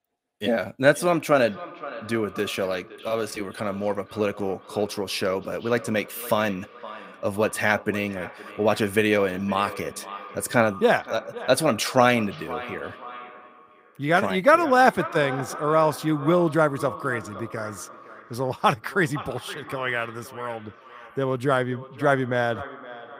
yeah, that's what I'm trying to do with this show. Like obviously, we're kind of more of a political cultural show, but we like to make fun of what's happening. Like we'll watch a video and mock it. That's kind of yeah, that's what I'm trying to do here. you gotta you to gotta do. laugh at things or else you will drive yourself crazy because there's a lot of crazy bullshit going out of this world that will drive you drive you mad.